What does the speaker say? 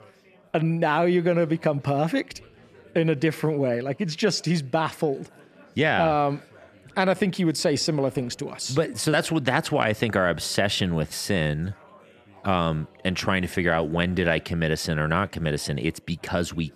and now you're going to become perfect in a different way. Like it's just he's baffled. Yeah." Um, and i think you would say similar things to us But so that's, what, that's why i think our obsession with sin um, and trying to figure out when did i commit a sin or not commit a sin it's because we